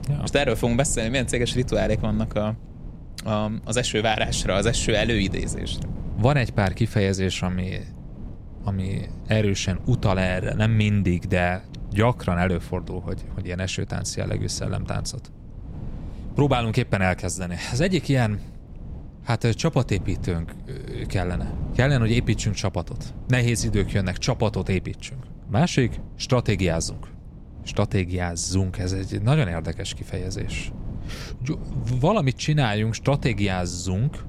Ja. Most erről fogunk beszélni, milyen céges rituálék vannak a az esővárásra, az eső előidézésre. Van egy pár kifejezés, ami, ami erősen utal erre, nem mindig, de gyakran előfordul, hogy, hogy ilyen esőtánc jellegű szellemtáncot. Próbálunk éppen elkezdeni. Az egyik ilyen, hát csapatépítőnk kellene. Kellene, hogy építsünk csapatot. Nehéz idők jönnek, csapatot építsünk. A másik, stratégiázunk. Stratégiázzunk, ez egy nagyon érdekes kifejezés valamit csináljunk, stratégiázzunk,